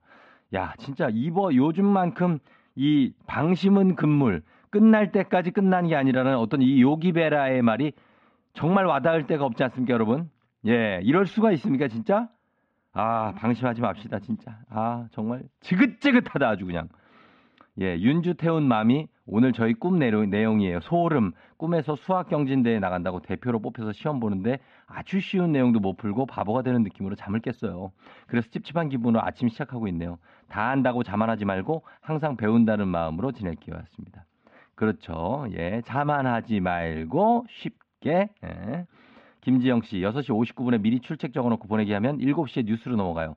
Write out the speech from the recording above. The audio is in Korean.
야 진짜 이버 요즘만큼 이 방심은 금물 끝날 때까지 끝난 게 아니라라는 어떤 이 요기베라의 말이 정말 와닿을 데가 없지 않습니까, 여러분? 예, 이럴 수가 있습니까, 진짜? 아, 방심하지 맙시다, 진짜. 아, 정말, 지긋지긋하다, 아주 그냥. 예, 윤주태운 마음이 오늘 저희 꿈 내로, 내용이에요. 소름, 꿈에서 수학 경진대에 나간다고 대표로 뽑혀서 시험 보는데 아주 쉬운 내용도 못 풀고 바보가 되는 느낌으로 잠을 깼어요. 그래서 찝찝한 기분으로 아침 시작하고 있네요. 다 한다고 자만하지 말고 항상 배운다는 마음으로 지낼 게 왔습니다. 그렇죠. 예, 자만하지 말고 쉽게. 게? 예. 김지영 씨 6시 59분에 미리 출첵 적어 놓고 보내기 하면 7시에 뉴스로 넘어가요.